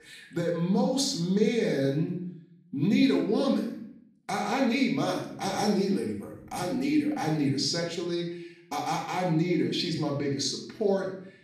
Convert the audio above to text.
that most men need a woman i, I need mine I, I need lady vernon i need her i need her sexually i, I, I need her she's my biggest support